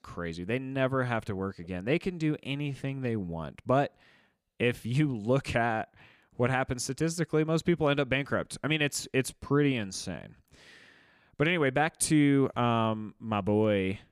crazy. They never have to work again. They can do anything they want. But if you look at what happens statistically? Most people end up bankrupt. I mean, it's it's pretty insane. But anyway, back to um my boy